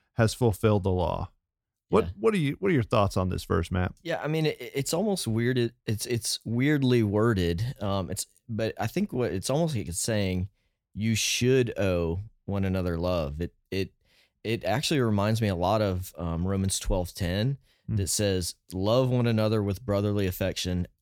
has fulfilled the law what yeah. what are you what are your thoughts on this verse matt yeah i mean it, it's almost weird it, it's it's weirdly worded um it's but i think what it's almost like it's saying you should owe one another love it it it actually reminds me a lot of um, Romans twelve ten mm. that says love one another with brotherly affection,